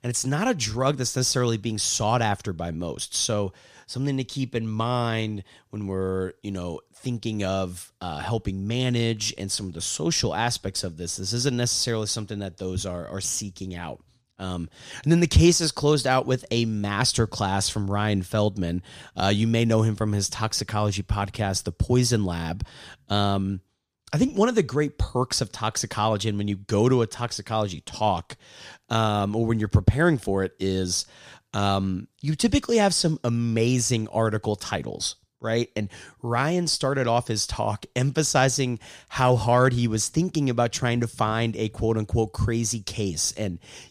and it's not a drug that's necessarily being sought after by most so something to keep in mind when we're you know thinking of uh, helping manage and some of the social aspects of this this isn't necessarily something that those are are seeking out um, and then the case is closed out with a master class from ryan feldman uh, you may know him from his toxicology podcast the poison lab um I think one of the great perks of toxicology, and when you go to a toxicology talk um, or when you're preparing for it, is um, you typically have some amazing article titles, right? And Ryan started off his talk emphasizing how hard he was thinking about trying to find a quote unquote crazy case. And